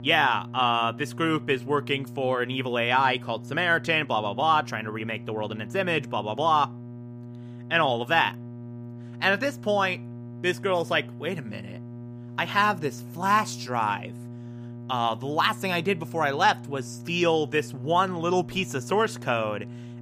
yeah, uh, this group is working for an evil AI called Samaritan, blah blah blah, trying to remake the world in its image, blah blah blah, and all of that. And at this point, this girl's like, wait a minute, I have this flash drive. Uh, the last thing I did before I left was steal this one little piece of source code,